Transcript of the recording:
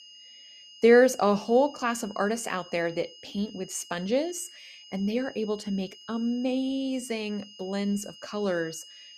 There's a whole class of artists out there that paint with sponges, and they are able to make amazing blends of colors